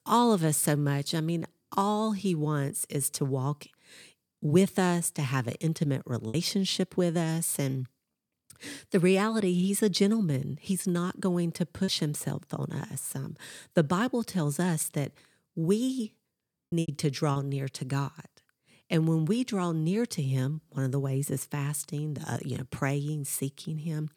all of us so much i mean all he wants is to walk with us to have an intimate relationship with us and the reality he's a gentleman he's not going to push himself on us um, the bible tells us that we need to draw near to God and when we draw near to him one of the ways is fasting the you know praying seeking him